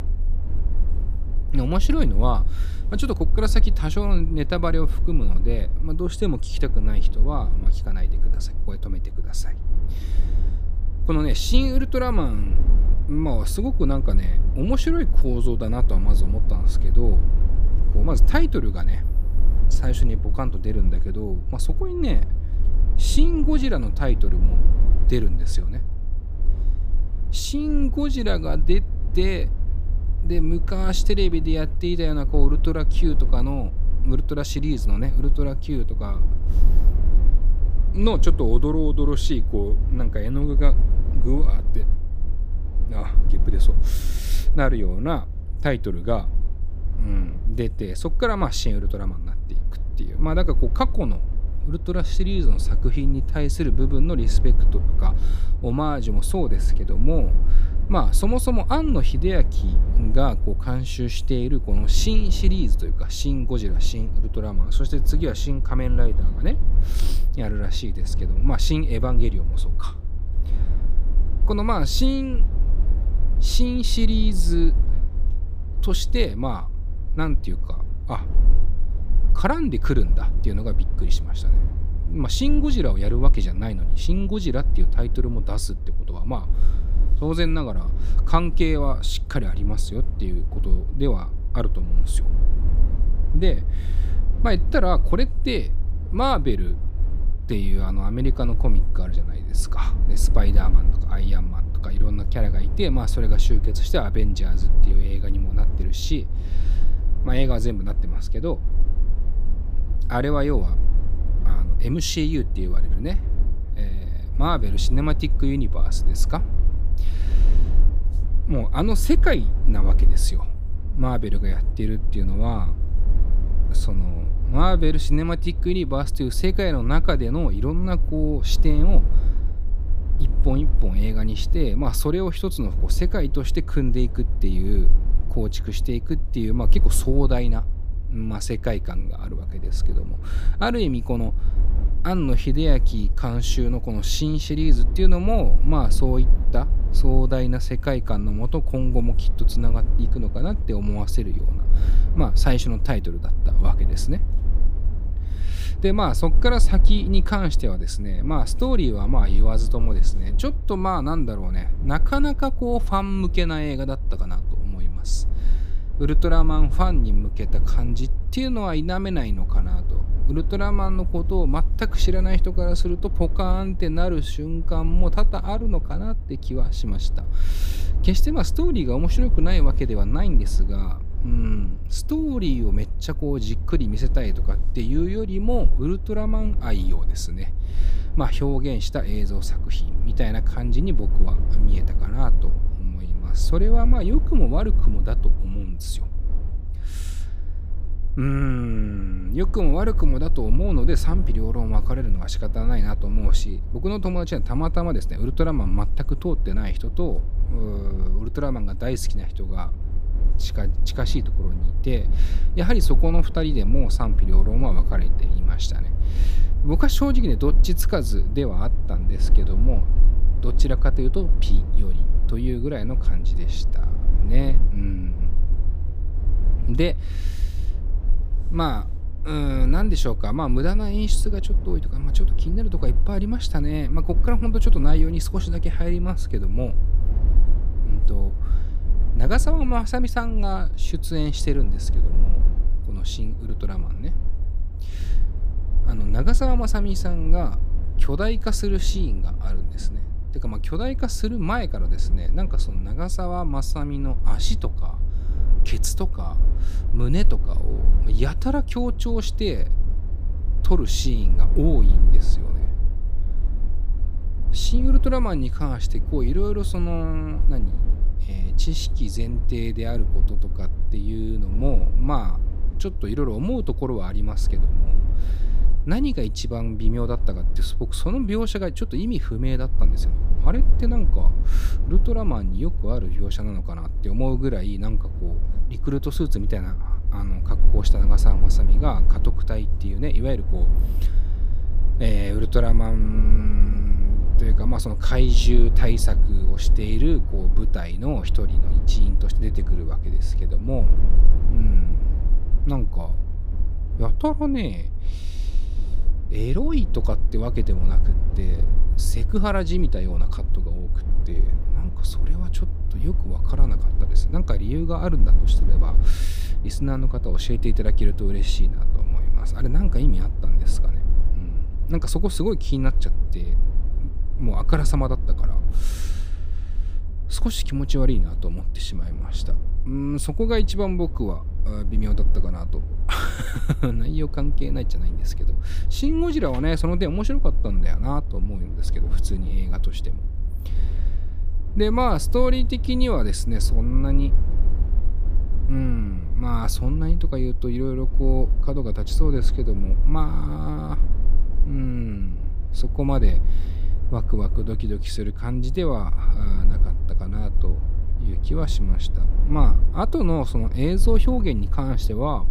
で面白いのは、まあ、ちょっとこっから先多少ネタバレを含むので、まあ、どうしても聞きたくない人は、まあ、聞かないでくださいここで止めてくださいこのねシン・ウルトラマンまあすごくなんかね面白い構造だなとはまず思ったんですけどこうまずタイトルがね最初にボカンと出るんだけど、まあ、そこにねシン・ゴジラのタイトルも出るんですよね。シン・ゴジラが出て、で、昔テレビでやっていたような、こう、ウルトラ Q とかの、ウルトラシリーズのね、ウルトラ Q とかの、ちょっとおどろおどろしい、こう、なんか絵の具がぐわーって、あゲップ出そう、なるようなタイトルが、うん、出て、そこから、まあ、シン・ウルトラマンになっていくっていう。まあ、だから、こう、過去の、ウルトラシリーズの作品に対する部分のリスペクトとかオマージュもそうですけどもまあそもそも庵野秀明がこう監修しているこの新シリーズというか「新ゴジラ」「新ウルトラマン」そして次は「新仮面ライダー」がねやるらしいですけどまあ「新エヴァンゲリオン」もそうかこのまあ「新シリーズ」としてまあなんていうか絡んんでくくるんだっっていうのがびっくりしましまたね、まあ、シン・ゴジラをやるわけじゃないのにシン・ゴジラっていうタイトルも出すってことはまあ当然ながら関係はしっかりありますよっていうことではあると思うんですよ。でまあ言ったらこれってマーベルっていうあのアメリカのコミックあるじゃないですか。でスパイダーマンとかアイアンマンとかいろんなキャラがいてまあそれが集結してアベンジャーズっていう映画にもなってるしまあ映画は全部なってますけど。あれは要はあの MCU って言われるね、えー、マーベル・シネマティック・ユニバースですかもうあの世界なわけですよマーベルがやってるっていうのはそのマーベル・シネマティック・ユニバースという世界の中でのいろんなこう視点を一本一本映画にしてまあそれを一つのこう世界として組んでいくっていう構築していくっていうまあ結構壮大なまあ、世界観があるわけけですけどもある意味この庵野秀明監修のこの新シリーズっていうのもまあそういった壮大な世界観のもと今後もきっとつながっていくのかなって思わせるような、まあ、最初のタイトルだったわけですね。でまあそっから先に関してはですねまあストーリーはまあ言わずともですねちょっとまあなんだろうねなかなかこうファン向けな映画だったかなと思います。ウルトラマンファンに向けた感じっていうのは否めないのかなとウルトラマンのことを全く知らない人からするとポカーンってなる瞬間も多々あるのかなって気はしました決してまあストーリーが面白くないわけではないんですがうんストーリーをめっちゃこうじっくり見せたいとかっていうよりもウルトラマン愛用ですねまあ、表現した映像作品みたいな感じに僕は見えたかなと思います。それはまあ良くも悪くもだと思うんですよ。うーん良くも悪くもだと思うので賛否両論分かれるのは仕方ないなと思うし僕の友達はたまたまですねウルトラマン全く通ってない人とウルトラマンが大好きな人が近,近しいところにいてやはりそこの2人でも賛否両論は分かれていましたね。僕は正直ねどっちつかずではあったんですけどもどちらかというと P よりというぐらいの感じでしたねうーんでまあうーん何でしょうかまあ無駄な演出がちょっと多いとかまあちょっと気になるとこいっぱいありましたねまあこっから本当ちょっと内容に少しだけ入りますけども、うん、と長澤まさみさんが出演してるんですけどもこの「新ウルトラマンね」ねあの長澤まさみさんが巨大化するシーンがあるんですね。てかまあ巨大化する前からですねなんかその長澤まさみの足とかケツとか胸とかをやたら強調して撮るシーンが多いんですよね。シンウルトラマンに関していいろろ知識前提であることとかっていうのもまあちょっといろいろ思うところはありますけども。何が一番微妙だったかって僕その描写がちょっと意味不明だったんですよね。あれってなんかウルトラマンによくある描写なのかなって思うぐらいなんかこうリクルートスーツみたいなあの格好した長澤まさみが家督隊っていうねいわゆるこう、えー、ウルトラマンというかまあその怪獣対策をしているこう舞台の一人の一員として出てくるわけですけどもうん、なんかやたらねえエロいとかってわけでもなくって、セクハラじみたようなカットが多くって、なんかそれはちょっとよくわからなかったです。なんか理由があるんだとすれば、リスナーの方教えていただけると嬉しいなと思います。あれなんか意味あったんですかねうん。なんかそこすごい気になっちゃって、もうあからさまだったから、少し気持ち悪いなと思ってしまいました。うん、そこが一番僕は、微妙だったかなと 。内容関係ないじゃないんですけど。シン・ゴジラはね、その点面白かったんだよなと思うんですけど、普通に映画としても。で、まあ、ストーリー的にはですね、そんなに、うん、まあ、そんなにとか言うといろいろこう、角が立ちそうですけども、まあ、うん、そこまでワクワクドキドキする感じではなかったかなと。いう気はしましたまあ、あとのその映像表現に関しては